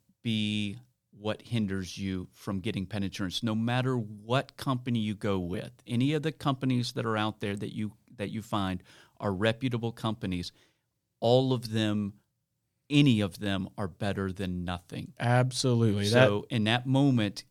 be what hinders you from getting pen insurance no matter what company you go with any of the companies that are out there that you that you find are reputable companies all of them any of them are better than nothing absolutely so that- in that moment